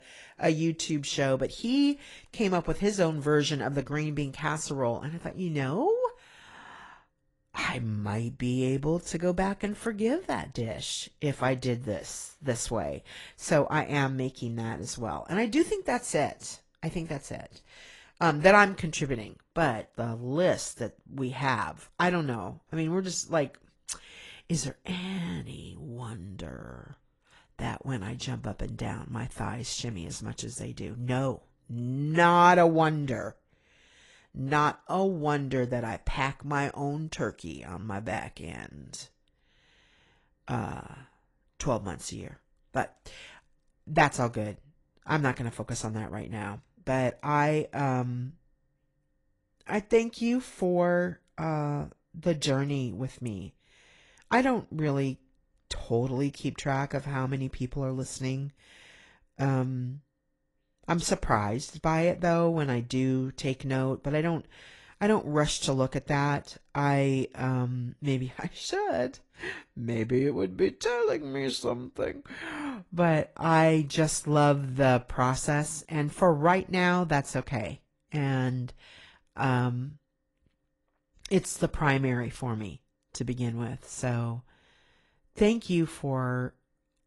a YouTube show. But he came up with his own version of the green bean casserole, and I thought you know. I might be able to go back and forgive that dish if I did this this way. So I am making that as well. And I do think that's it. I think that's it. Um that I'm contributing. But the list that we have, I don't know. I mean, we're just like is there any wonder that when I jump up and down, my thighs shimmy as much as they do? No. Not a wonder not a wonder that i pack my own turkey on my back end uh 12 months a year but that's all good i'm not going to focus on that right now but i um i thank you for uh the journey with me i don't really totally keep track of how many people are listening um I'm surprised by it though when I do take note, but I don't I don't rush to look at that. I um maybe I should. Maybe it would be telling me something. But I just love the process and for right now that's okay. And um it's the primary for me to begin with. So thank you for